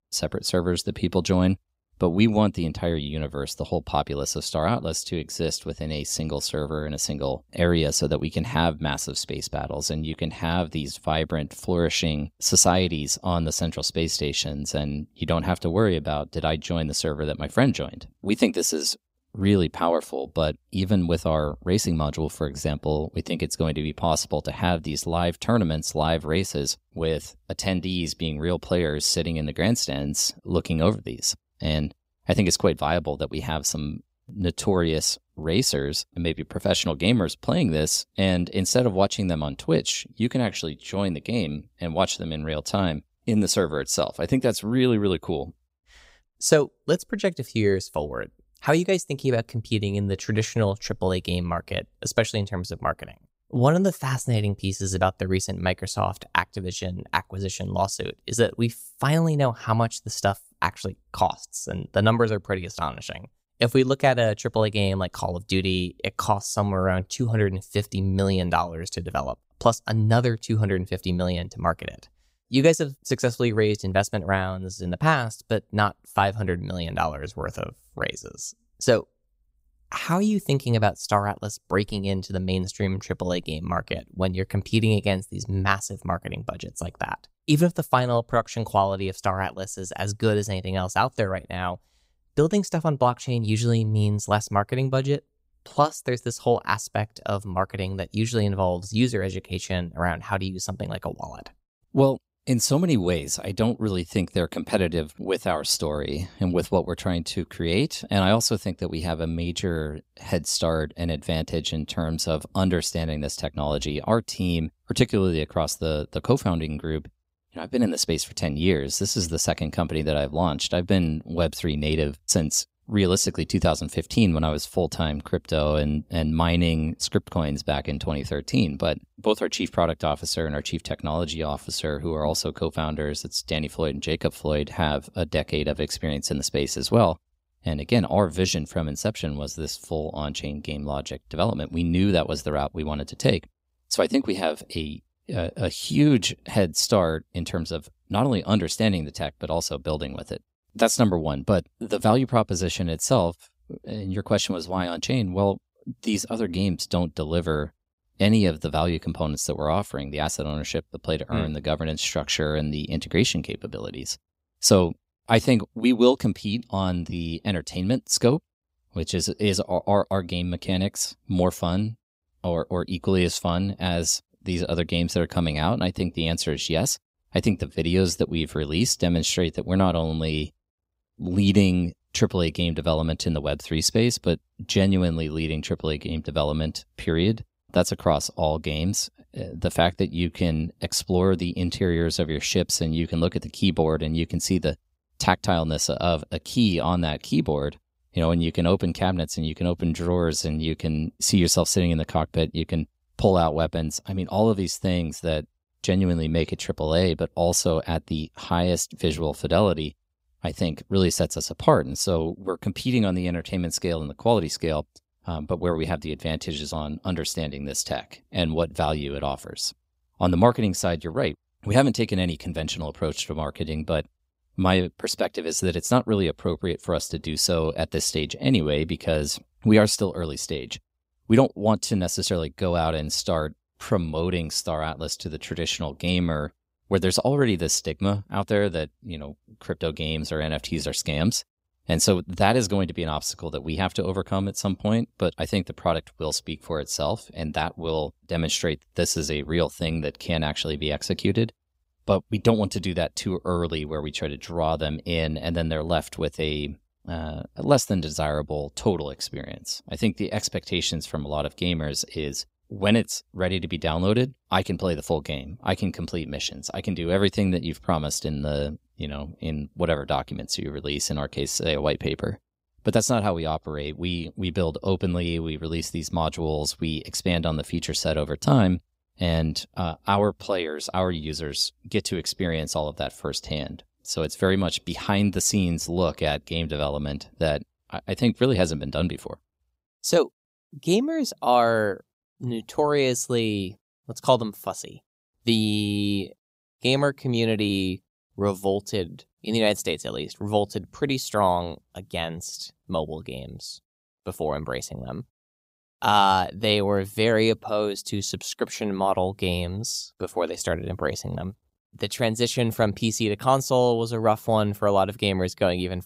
separate servers that people join. But we want the entire universe, the whole populace of Star Atlas, to exist within a single server in a single area so that we can have massive space battles and you can have these vibrant, flourishing societies on the central space stations and you don't have to worry about did I join the server that my friend joined? We think this is. Really powerful, but even with our racing module, for example, we think it's going to be possible to have these live tournaments, live races with attendees being real players sitting in the grandstands looking over these. And I think it's quite viable that we have some notorious racers and maybe professional gamers playing this. And instead of watching them on Twitch, you can actually join the game and watch them in real time in the server itself. I think that's really, really cool. So let's project a few years forward. How are you guys thinking about competing in the traditional AAA game market, especially in terms of marketing? One of the fascinating pieces about the recent Microsoft Activision acquisition lawsuit is that we finally know how much the stuff actually costs, and the numbers are pretty astonishing. If we look at a AAA game like Call of Duty, it costs somewhere around $250 million to develop, plus another $250 million to market it. You guys have successfully raised investment rounds in the past but not 500 million dollars worth of raises. So how are you thinking about Star Atlas breaking into the mainstream AAA game market when you're competing against these massive marketing budgets like that? Even if the final production quality of Star Atlas is as good as anything else out there right now, building stuff on blockchain usually means less marketing budget, plus there's this whole aspect of marketing that usually involves user education around how to use something like a wallet. Well, in so many ways i don't really think they're competitive with our story and with what we're trying to create and i also think that we have a major head start and advantage in terms of understanding this technology our team particularly across the the co-founding group you know i've been in this space for 10 years this is the second company that i've launched i've been web3 native since realistically 2015 when i was full time crypto and and mining script coins back in 2013 but both our chief product officer and our chief technology officer who are also co-founders it's Danny Floyd and Jacob Floyd have a decade of experience in the space as well and again our vision from inception was this full on chain game logic development we knew that was the route we wanted to take so i think we have a a, a huge head start in terms of not only understanding the tech but also building with it that's number one, but the value proposition itself, and your question was why on chain? Well, these other games don't deliver any of the value components that we're offering the asset ownership, the play to earn, mm-hmm. the governance structure, and the integration capabilities. So I think we will compete on the entertainment scope, which is is are our, our, our game mechanics more fun or or equally as fun as these other games that are coming out? And I think the answer is yes. I think the videos that we've released demonstrate that we're not only. Leading AAA game development in the Web3 space, but genuinely leading AAA game development, period. That's across all games. The fact that you can explore the interiors of your ships and you can look at the keyboard and you can see the tactileness of a key on that keyboard, you know, and you can open cabinets and you can open drawers and you can see yourself sitting in the cockpit. You can pull out weapons. I mean, all of these things that genuinely make it AAA, but also at the highest visual fidelity. I think really sets us apart. And so we're competing on the entertainment scale and the quality scale, um, but where we have the advantages on understanding this tech and what value it offers. On the marketing side, you're right. We haven't taken any conventional approach to marketing, but my perspective is that it's not really appropriate for us to do so at this stage anyway, because we are still early stage. We don't want to necessarily go out and start promoting Star Atlas to the traditional gamer where there's already this stigma out there that you know crypto games or nfts are scams and so that is going to be an obstacle that we have to overcome at some point but i think the product will speak for itself and that will demonstrate that this is a real thing that can actually be executed but we don't want to do that too early where we try to draw them in and then they're left with a, uh, a less than desirable total experience i think the expectations from a lot of gamers is when it's ready to be downloaded, I can play the full game. I can complete missions. I can do everything that you've promised in the you know in whatever documents you release. In our case, say a white paper. But that's not how we operate. We we build openly. We release these modules. We expand on the feature set over time, and uh, our players, our users, get to experience all of that firsthand. So it's very much behind the scenes look at game development that I think really hasn't been done before. So gamers are. Notoriously, let's call them fussy. The gamer community revolted, in the United States at least, revolted pretty strong against mobile games before embracing them. Uh, they were very opposed to subscription model games before they started embracing them. The transition from PC to console was a rough one for a lot of gamers going even